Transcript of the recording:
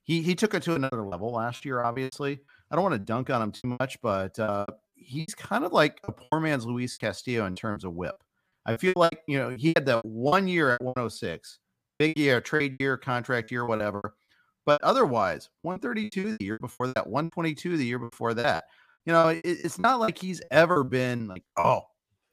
he he took it to another level last year obviously i don't want to dunk on him too much but uh he's kind of like a poor man's luis castillo in terms of whip i feel like you know he had that one year at 106 big year trade year contract year whatever but otherwise 132 the year before that 122 the year before that you know it, it's not like he's ever been like oh